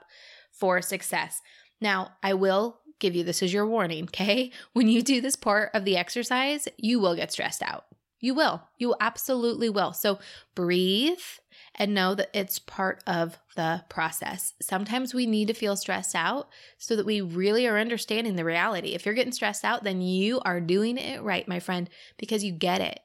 for success. Now I will give you this as your warning. Okay. When you do this part of the exercise, you will get stressed out. You will. You absolutely will. So breathe. And know that it's part of the process. Sometimes we need to feel stressed out so that we really are understanding the reality. If you're getting stressed out, then you are doing it right, my friend, because you get it.